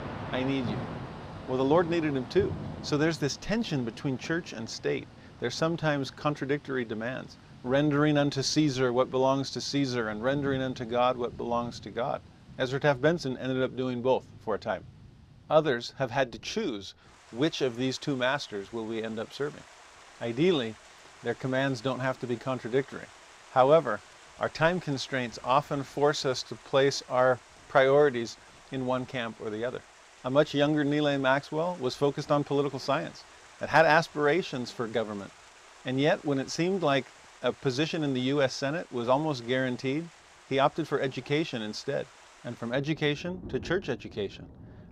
I need you. Well, the Lord needed him too. So there's this tension between church and state. There's sometimes contradictory demands rendering unto Caesar what belongs to Caesar and rendering unto God what belongs to God. Ezra Taft Benson ended up doing both for a time. Others have had to choose which of these two masters will we end up serving. Ideally, their commands don't have to be contradictory. However, our time constraints often force us to place our priorities in one camp or the other. A much younger A. Maxwell was focused on political science and had aspirations for government. And yet when it seemed like a position in the US Senate was almost guaranteed, he opted for education instead, and from education to church education.